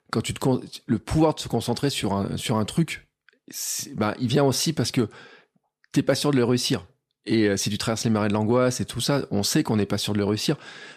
quand tu te con- le pouvoir de se concentrer sur un, sur un truc, bah, ben, il vient aussi parce que tu t'es pas sûr de le réussir. Et euh, si tu traverses les marées de l'angoisse et tout ça, on sait qu'on n'est pas sûr de le réussir.